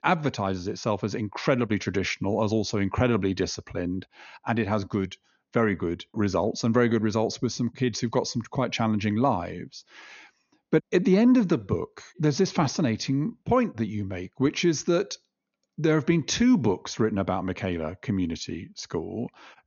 advertises itself as incredibly traditional, as also incredibly disciplined, and it has good. Very good results and very good results with some kids who've got some quite challenging lives. But at the end of the book, there's this fascinating point that you make, which is that there have been two books written about Michaela Community School.